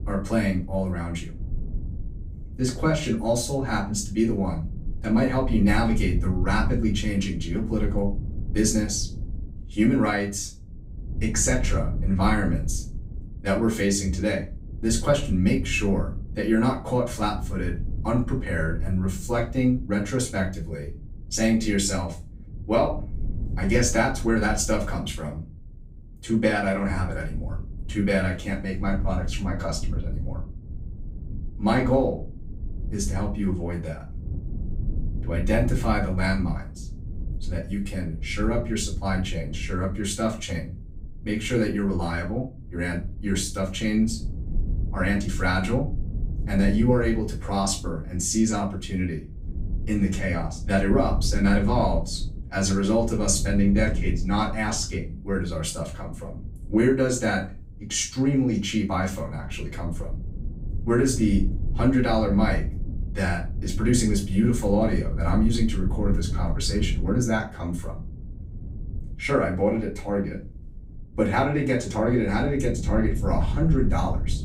are playing all around you. This question also happens to be the one that might help you navigate the rapidly changing geopolitical, business, human rights, etc environments that we're facing today. This question makes sure that you're not caught flat-footed, unprepared and reflecting retrospectively, saying to yourself, "Well, I guess that's where that stuff comes from. Too bad I don't have it anymore. Too bad I can't make my products for my customers anymore. My goal, is to help you avoid that, to identify the landmines, so that you can sure up your supply chain, sure up your stuff chain, make sure that you're reliable, your an- your stuff chains are anti fragile, and that you are able to prosper and seize opportunity in the chaos that erupts and that evolves as a result of us spending decades not asking where does our stuff come from, where does that extremely cheap iPhone actually come from, where does the hundred dollar mic that is producing this beautiful audio that I'm using to record this conversation. Where does that come from? Sure, I bought it at Target, but how did it get to Target? And how did it get to Target for